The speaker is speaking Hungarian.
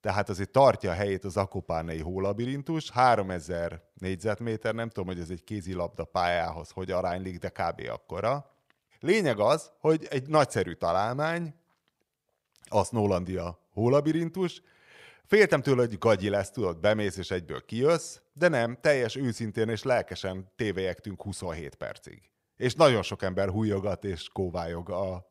Tehát azért tartja a helyét az Akopánei hólabirintus, 3000 négyzetméter, nem tudom, hogy ez egy kézilabda pályához, hogy aránylik, de kb. akkora. Lényeg az, hogy egy nagyszerű találmány, a Snowlandia hólabirintus. Féltem tőle, hogy gagyi lesz, tudod, bemész és egyből kijössz, de nem, teljes őszintén és lelkesen tévélyegtünk 27 percig. És nagyon sok ember hújogat és kóvályog a